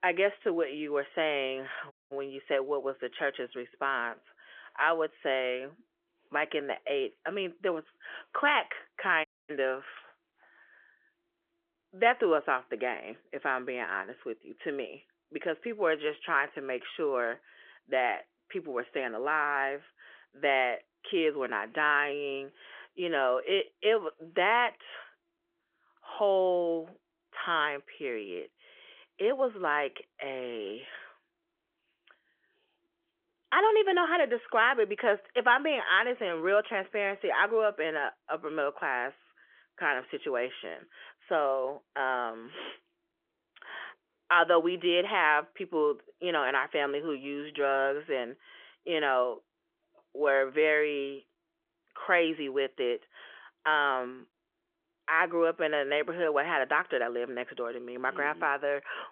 I guess to what you were saying when you said what was the church's response? I would say like in the eight, I mean, there was crack kind of. That threw us off the game, if I'm being honest with you, to me, because people were just trying to make sure that people were staying alive, that kids were not dying. You know, it, it, that whole time period, it was like a, I don't even know how to describe it because if I'm being honest and real transparency I grew up in a upper middle class kind of situation. So, um although we did have people, you know, in our family who used drugs and you know were very crazy with it. Um I grew up in a neighborhood where I had a doctor that lived next door to me. My mm-hmm. grandfather